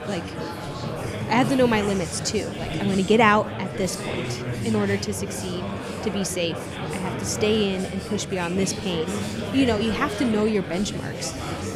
like, I have to know my limits too. Like, I'm gonna get out at this point in order to succeed to be safe i have to stay in and push beyond this pain you know you have to know your benchmarks